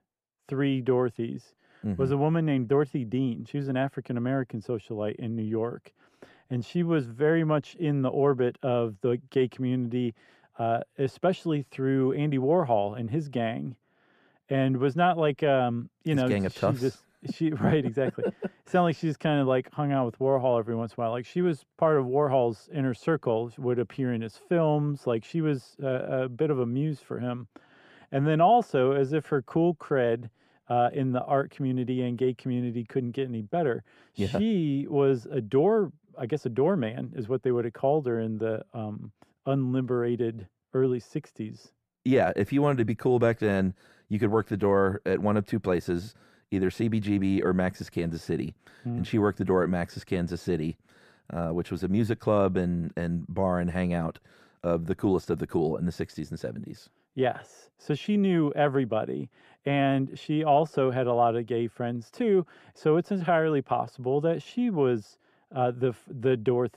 three Dorothy's mm-hmm. was a woman named Dorothy Dean she was an african-american socialite in New York and she was very much in the orbit of the gay community uh, especially through andy warhol and his gang and was not like um, you his know she's just she right exactly It's sounded like she's kind of like hung out with warhol every once in a while like she was part of warhol's inner circle would appear in his films like she was uh, a bit of a muse for him and then also as if her cool cred uh, in the art community and gay community couldn't get any better yeah. she was a door I guess a doorman is what they would have called her in the um, unliberated early '60s. Yeah, if you wanted to be cool back then, you could work the door at one of two places, either CBGB or Max's Kansas City. Mm-hmm. And she worked the door at Max's Kansas City, uh, which was a music club and and bar and hangout of the coolest of the cool in the '60s and '70s. Yes, so she knew everybody, and she also had a lot of gay friends too. So it's entirely possible that she was. Uh, the The